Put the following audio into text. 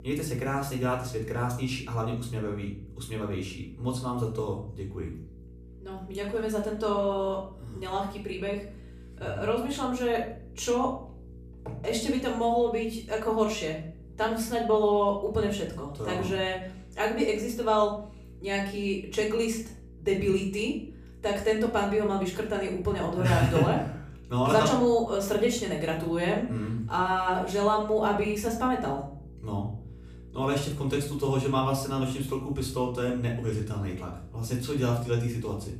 Mějte se krásně, děláte svět krásnější a hlavně usměvavější. Moc vám za to děkuji. No, my děkujeme za tento nelahký příběh. Hmm. Rozmýšlím, že. Čo ešte by to mohlo byť ako horšie. Tam snaď bolo úplne všetko. To Takže ono. ak by existoval nejaký checklist debility, tak tento pán by ho mal vyškrtaný úplne od hora až dole, no, ale za čo mu ta... srdečne negratulujem mm. a želám mu, aby sa spametal. No, no ale ešte v kontextu toho, že má vlastne na nočním stolku pistol, to je neuvieriteľný tlak. Vlastne, co ďal v této tý situácii?